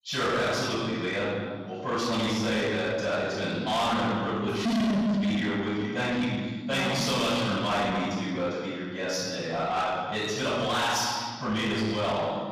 Sure. Absolutely, Leah well first let me say that uh, it's been an honor and a privilege to, to be here with you thank you thank oh. you so much for inviting me to uh, to be your guest today I, i've it's been a blast for me as well